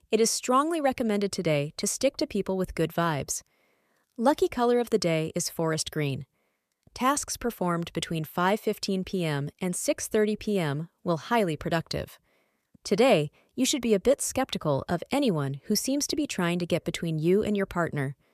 It is strongly recommended today to stick to people with good vibes. Lucky color of the day is forest green. Tasks performed between 5:15 p.m. and 6:30 p.m. will highly productive. Today, you should be a bit skeptical of anyone who seems to be trying to get between you and your partner.